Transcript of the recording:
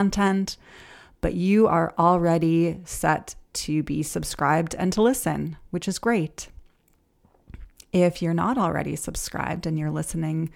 but you are already set to be subscribed and to listen, which is great. If you're not already subscribed and you're listening